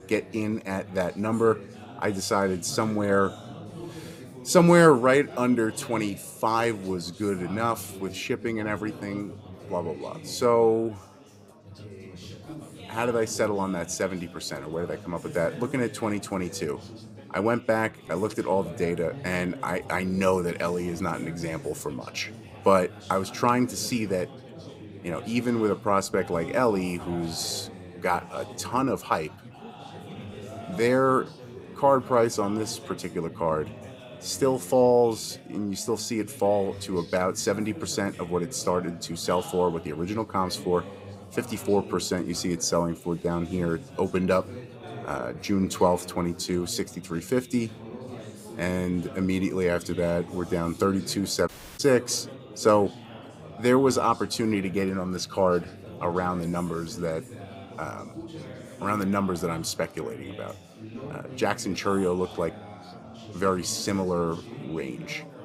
get in at that number i decided somewhere Somewhere right under twenty-five was good enough with shipping and everything, blah, blah, blah. So how did I settle on that 70%? Or where did I come up with that? Looking at 2022, I went back, I looked at all the data, and I, I know that Ellie is not an example for much, but I was trying to see that, you know, even with a prospect like Ellie, who's got a ton of hype, their card price on this particular card. Still falls and you still see it fall to about 70% of what it started to sell for, what the original comps for. 54% you see it's selling for down here. It opened up uh June 12th, 22, 6350. And immediately after that, we're down 3276. So there was opportunity to get in on this card around the numbers that um, around the numbers that I'm speculating about. Uh, Jackson Churio looked like very similar range